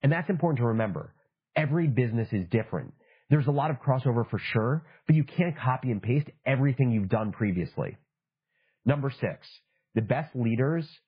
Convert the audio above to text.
And that's important to remember. Every business is different. There's a lot of crossover for sure, but you can't copy and paste everything you've done previously. Number six, the best leaders